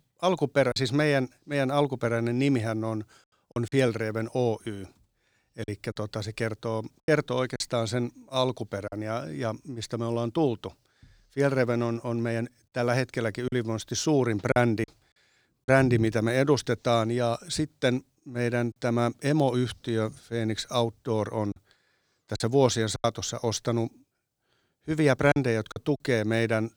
alkuperä, siis meidän, meidän, alkuperäinen nimihän on, on Fjellraven Oy. Eli tota, se kertoo, kertoo, oikeastaan sen alkuperän ja, ja mistä me ollaan tultu. fielreven on, on, meidän tällä hetkelläkin ylivoimaisesti suurin brändi, brändi, mitä me edustetaan. Ja sitten meidän tämä emoyhtiö Phoenix Outdoor on, tässä vuosien saatossa ostanut hyviä brändejä, jotka tukee meidän